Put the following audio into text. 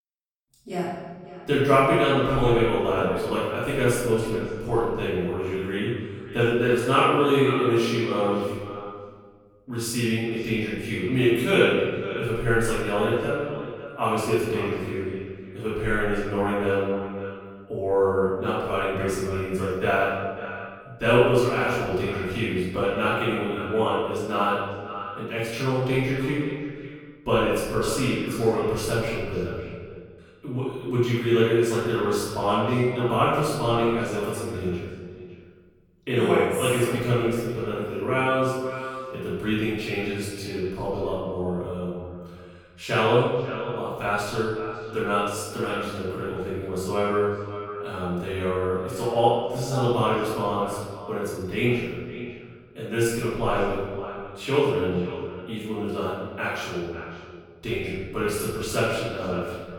Yeah. They're dropping down the polyvagal ladder, so like I think that's the most important thing. Like, would you agree that it, that it's not really an issue of receiving a danger cue? I mean, it could if a parent's like yelling at them. Obviously, that's a danger cue. If a parent is ignoring them. Or not providing basic needs like that, that, those are actual danger cues, but not getting what you want is not an external danger cue, but it's perceived. It's more of a perception thing. W- would you agree like it's like they're responding, their body's responding as if it's in danger in yes. a way. like it's becoming sympathetically aroused. It, the breathing changes to probably a lot more um, shallow, a lot faster. They're not they're not using their critical thinking whatsoever. Um, they are, so all, this is how the body responds when it's in danger. And this can apply with children, even when there's not actual danger, but it's the perception of